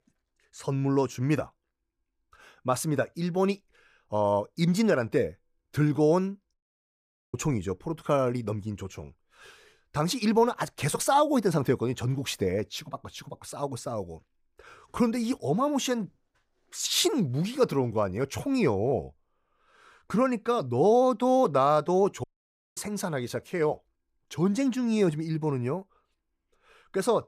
선물로 줍니다. 맞습니다. 일본이 어, 임진열한테 들고 온 조총이죠. 포르투갈이 넘긴 조총. 당시 일본은 아직 계속 싸우고 있던 상태였거든요. 전국시대에. 치고받고 치고받고 싸우고 싸우고. 그런데 이 어마무시한 신 무기가 들어온 거 아니에요? 총이요. 그러니까 너도 나도 조총을 생산하기 시작해요. 전쟁 중이에요. 지금 일본은요. 그래서